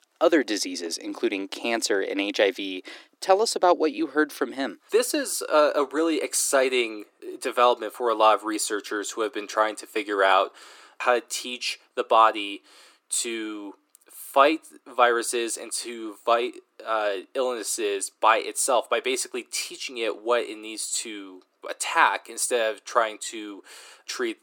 other diseases including cancer and hiv tell us about what you heard from him this is a, a really exciting development for a lot of researchers who have been trying to figure out how to teach the body to fight viruses and to fight uh, illnesses by itself by basically teaching it what it needs to Attack instead of trying to treat